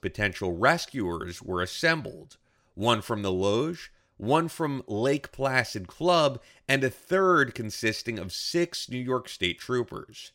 potential rescuers were assembled one from the Loge, one from Lake Placid Club, and a third consisting of six New York State troopers.